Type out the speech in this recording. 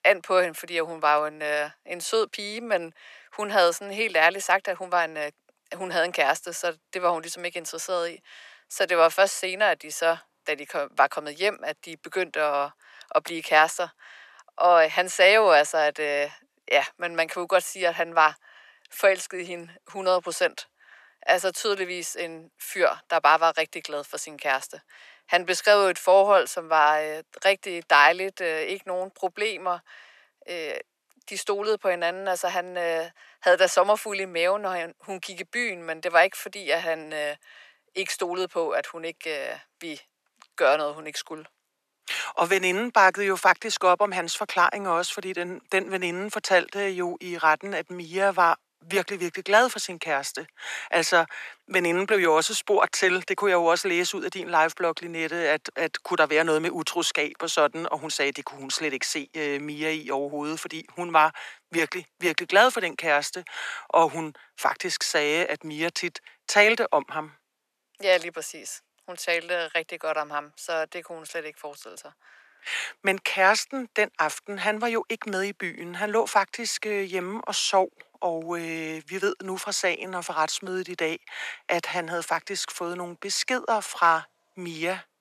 and på hende, fordi hun var jo en, en sød pige, men hun havde sådan helt ærligt sagt, at hun var en hun havde en kæreste, så det var hun ligesom ikke interesseret i. Så det var først senere, at de så, da de kom, var kommet hjem, at de begyndte at, at blive kærester. Og han sagde jo altså, at øh, ja, men man kan jo godt sige, at han var forelsket i hende procent. Altså tydeligvis en fyr, der bare var rigtig glad for sin kæreste. Han beskrev jo et forhold, som var øh, rigtig dejligt, øh, ikke nogen problemer. Øh, de stolede på hinanden, altså han øh, havde da sommerfugl i maven, når hun gik i byen, men det var ikke fordi, at han øh, ikke stolede på, at hun ikke ville øh, gøre noget, hun ikke skulle. Og veninden bakkede jo faktisk op om hans forklaring også, fordi den, den veninde fortalte jo i retten, at Mia var virkelig, virkelig glad for sin kæreste. Altså, men inden blev jo også spurgt til, det kunne jeg jo også læse ud af din liveblog, at, at kunne der være noget med utroskab og sådan, og hun sagde, at det kunne hun slet ikke se Mia i overhovedet, fordi hun var virkelig, virkelig glad for den kæreste, og hun faktisk sagde, at Mia tit talte om ham. Ja, lige præcis. Hun talte rigtig godt om ham, så det kunne hun slet ikke forestille sig. Men kæresten den aften, han var jo ikke med i byen. Han lå faktisk hjemme og sov. Og øh, vi ved nu fra sagen og fra retsmødet i dag, at han havde faktisk fået nogle beskeder fra Mia.